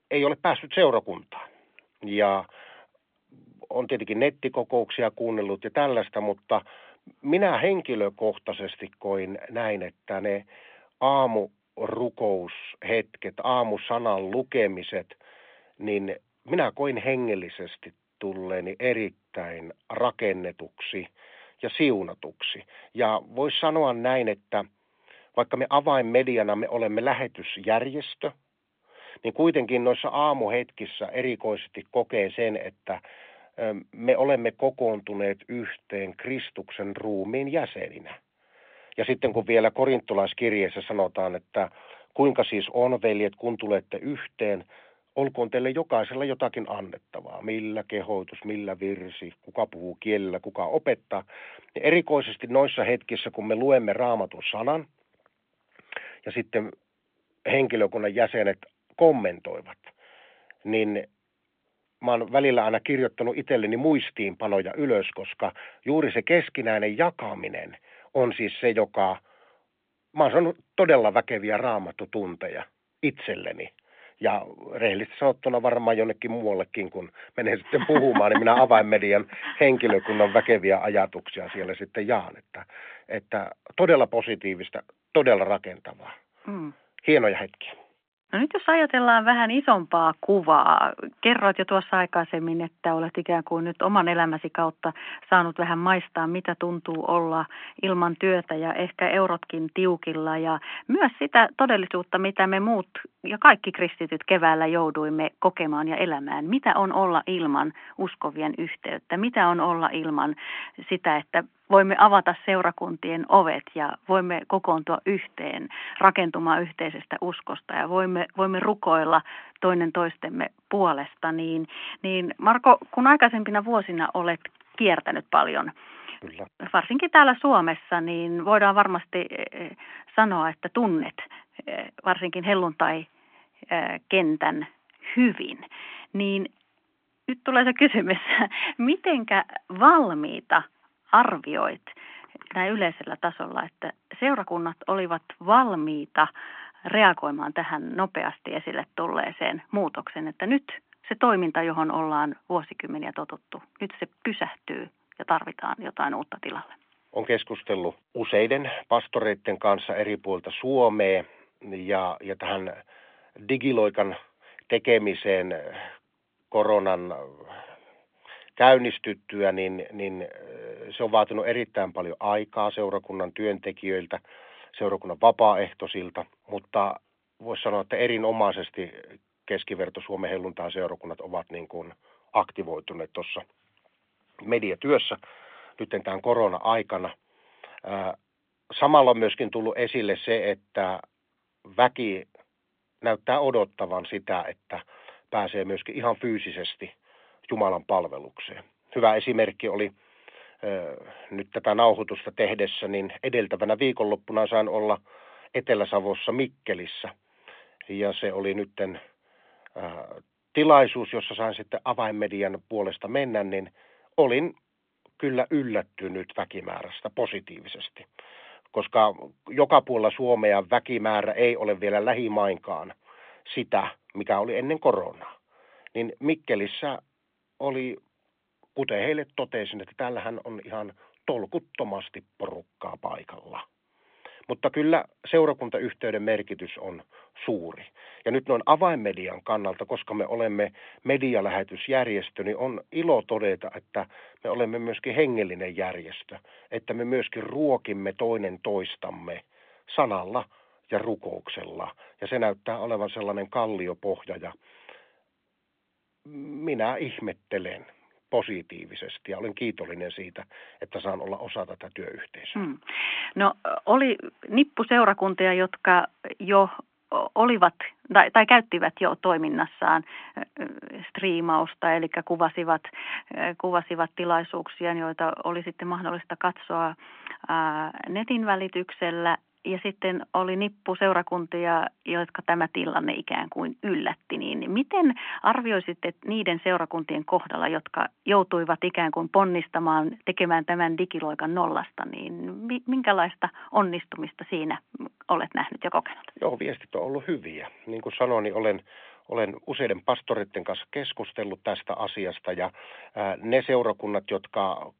ei ole päässyt seurakuntaan. Ja on tietenkin nettikokouksia kuunnellut ja tällaista, mutta minä henkilökohtaisesti koin näin, että ne aamurukoushetket, aamusanan lukemiset, niin minä koin hengellisesti tulleeni erittäin rakennetuksi ja siunatuksi. Ja voisi sanoa näin, että vaikka me avainmediana me olemme lähetysjärjestö, niin kuitenkin noissa aamuhetkissä erikoisesti kokee sen, että me olemme kokoontuneet yhteen Kristuksen ruumiin jäseninä. Ja sitten kun vielä korintolaiskirjeessä sanotaan, että kuinka siis on veljet, kun tulette yhteen, olkoon teille jokaisella jotakin annettavaa. Millä kehoitus, millä virsi, kuka puhuu kielellä, kuka opettaa. Erikoisesti noissa hetkissä, kun me luemme raamatun sanan ja sitten henkilökunnan jäsenet kommentoivat, niin mä oon välillä aina kirjoittanut itselleni muistiinpanoja ylös, koska juuri se keskinäinen jakaminen on siis se, joka, mä oon saanut todella väkeviä raamatutunteja itselleni. Ja rehellisesti sanottuna varmaan jonnekin muuallekin, kun menen sitten puhumaan, niin minä avainmedian henkilökunnan väkeviä ajatuksia siellä sitten jaan. että, että todella positiivista todella rakentavaa. Mm. Hienoja hetkiä. No nyt jos ajatellaan vähän isompaa kuvaa, kerroit jo tuossa aikaisemmin, että olet ikään kuin nyt oman elämäsi kautta saanut vähän maistaa, mitä tuntuu olla ilman työtä ja ehkä eurotkin tiukilla ja myös sitä todellisuutta, mitä me muut ja kaikki kristityt keväällä jouduimme kokemaan ja elämään. Mitä on olla ilman uskovien yhteyttä? Mitä on olla ilman sitä, että Voimme avata seurakuntien ovet ja voimme kokoontua yhteen, rakentumaan yhteisestä uskosta ja voimme, voimme rukoilla toinen toistemme puolesta niin, niin. Marko, kun aikaisempina vuosina olet kiertänyt paljon, Kyllä. varsinkin täällä Suomessa, niin voidaan varmasti sanoa, että tunnet varsinkin hellun tai kentän hyvin. Niin nyt tulee se kysymys, mitenkä valmiita? arvioit näin yleisellä tasolla, että seurakunnat olivat valmiita reagoimaan tähän nopeasti esille tulleeseen muutokseen. Että nyt se toiminta, johon ollaan vuosikymmeniä totuttu, nyt se pysähtyy ja tarvitaan jotain uutta tilalle. On keskustellut useiden pastoreiden kanssa eri puolta Suomea ja, ja tähän digiloikan tekemiseen koronan käynnistyttyä, niin, niin – se on vaatinut erittäin paljon aikaa seurakunnan työntekijöiltä, seurakunnan vapaaehtoisilta, mutta voisi sanoa, että erinomaisesti keskiverto suomen seurakunnat ovat niin kuin aktivoituneet tuossa mediatyössä nyt entään korona-aikana. Samalla on myöskin tullut esille se, että väki näyttää odottavan sitä, että pääsee myöskin ihan fyysisesti Jumalan palvelukseen. Hyvä esimerkki oli nyt tätä nauhoitusta tehdessä, niin edeltävänä viikonloppuna sain olla Etelä-Savossa Mikkelissä. Ja se oli nyt tilaisuus, jossa sain sitten avainmedian puolesta mennä, niin olin kyllä yllättynyt väkimäärästä positiivisesti. Koska joka puolella Suomea väkimäärä ei ole vielä lähimainkaan sitä, mikä oli ennen koronaa. Niin Mikkelissä oli kuten heille totesin, että täällähän on ihan tolkuttomasti porukkaa paikalla. Mutta kyllä seurakuntayhteyden merkitys on suuri. Ja nyt noin avainmedian kannalta, koska me olemme medialähetysjärjestö, niin on ilo todeta, että me olemme myöskin hengellinen järjestö. Että me myöskin ruokimme toinen toistamme sanalla ja rukouksella. Ja se näyttää olevan sellainen kalliopohja ja minä ihmettelen – positiivisesti ja olen kiitollinen siitä, että saan olla osa tätä työyhteisöä. Hmm. No oli nippuseurakuntia, jotka jo olivat tai, tai käyttivät jo toiminnassaan äh, striimausta, – eli kuvasivat, äh, kuvasivat tilaisuuksia, joita oli sitten mahdollista katsoa äh, netin välityksellä. Ja sitten oli nippu seurakuntia, jotka tämä tilanne ikään kuin yllätti. Niin miten arvioisit, että niiden seurakuntien kohdalla, jotka joutuivat ikään kuin ponnistamaan tekemään tämän digiloikan nollasta, niin minkälaista onnistumista siinä olet nähnyt ja kokenut? Joo, viestit on ollut hyviä. Niin kuin sanoin, niin olen, olen useiden pastoritten kanssa keskustellut tästä asiasta ja ne seurakunnat, jotka